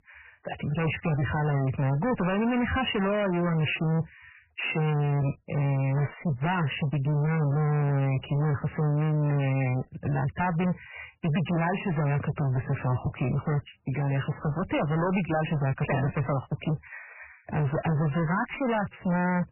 לא יודעת אם היא לא השפיעה בכלל על ההתנהגות, אבל אני מניחה שלא היו אנשים... שהסיבה שבגינה הם לא קיימו יחסי מין להטבים היא בגלל שזה היה כתוב בספר החוקים. יכול להיות בגלל יחס חברתי, אבל לא בגלל שזה היה כתוב כן. בספר החוקים. אז, אז עבירה כשלעצמה